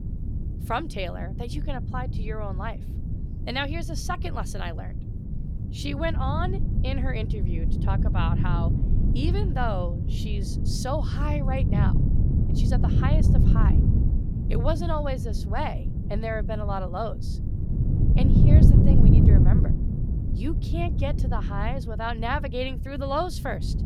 from Taylor that you can apply to your own life. And now here's a second lesson I learned. She went on in her interview to talk about how even though she's so high right now and she's at the highest of high, it wasn't always this way and there have been a lot of lows. And here's the thing we need to remember. You can't get to the highs without navigating through the lows first.